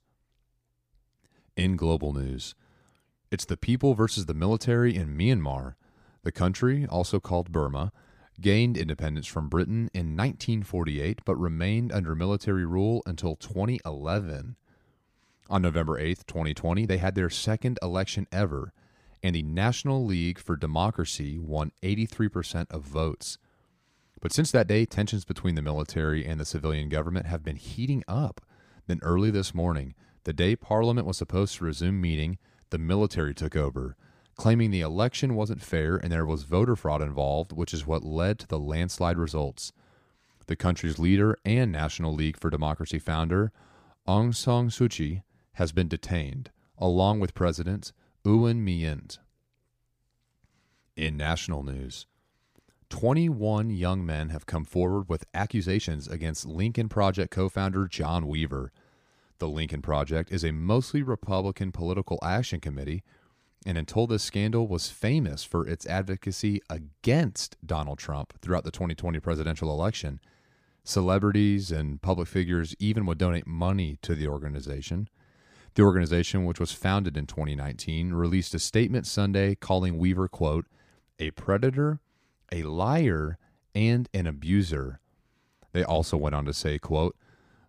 in global news it's the people versus the military in myanmar the country also called burma. Gained independence from Britain in 1948 but remained under military rule until 2011. On November 8, 2020, they had their second election ever, and the National League for Democracy won 83% of votes. But since that day, tensions between the military and the civilian government have been heating up. Then, early this morning, the day Parliament was supposed to resume meeting, the military took over claiming the election wasn't fair and there was voter fraud involved which is what led to the landslide results the country's leader and national league for democracy founder aung san suu kyi has been detained along with president Win myint in national news 21 young men have come forward with accusations against lincoln project co-founder john weaver the lincoln project is a mostly republican political action committee and until this scandal was famous for its advocacy against donald trump throughout the 2020 presidential election celebrities and public figures even would donate money to the organization the organization which was founded in 2019 released a statement sunday calling weaver quote a predator a liar and an abuser they also went on to say quote.